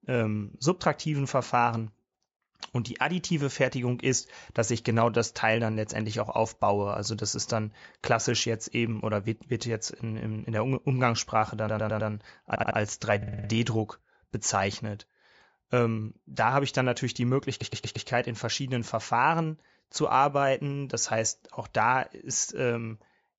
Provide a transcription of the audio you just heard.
ähm, subtraktiven Verfahren. Und die additive Fertigung ist, dass ich genau das Teil dann letztendlich auch aufbaue. Also das ist dann klassisch jetzt eben oder wird, wird jetzt in, in der Umgangssprache dann als 3D-Druck bezeichnet. Ähm, da habe ich dann natürlich die Möglichkeit, in verschiedenen Verfahren zu arbeiten. Das heißt, auch da ist ähm,